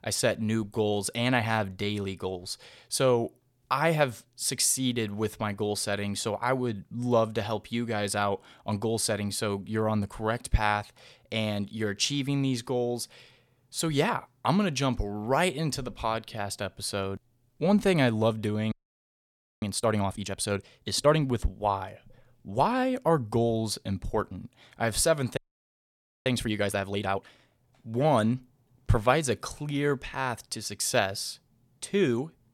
I set new goals and I have daily goals. So I have succeeded with my goal setting. So I would love to help you guys out on goal setting so you're on the correct path and you're achieving these goals. So, yeah, I'm gonna jump right into the podcast episode. One thing I love doing and starting off each episode is starting with why. Why are goals important? I have seven things for you guys that I've laid out. One provides a clear path to success. Two